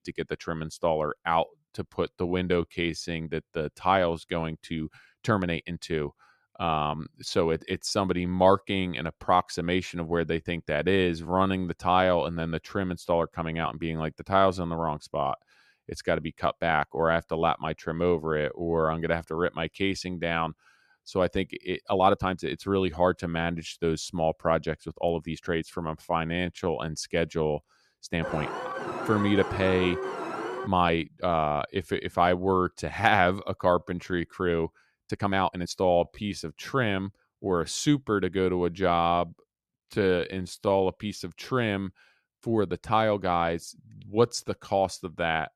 to get the trim installer out to put the window casing that the tile is going to terminate into. Um, so it, it's somebody marking an approximation of where they think that is, running the tile, and then the trim installer coming out and being like, the tile's in the wrong spot. It's got to be cut back, or I have to lap my trim over it, or I'm going to have to rip my casing down. So I think it, a lot of times it's really hard to manage those small projects with all of these trades from a financial and schedule standpoint. For me to pay my, uh, if if I were to have a carpentry crew to come out and install a piece of trim, or a super to go to a job to install a piece of trim for the tile guys what's the cost of that